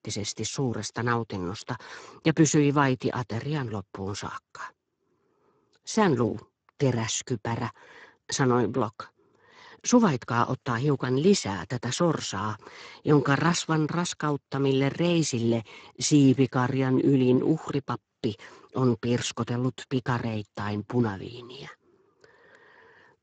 suuresta nautinnosta ja pysyi vaiti aterian loppuun saakka. Sän luu, teräskypärä, sanoi Blok. Suvaitkaa ottaa hiukan lisää tätä sorsaa, jonka rasvan raskauttamille reisille siipikarjan ylin uhripappi on pirskotellut pikareittain punaviiniä.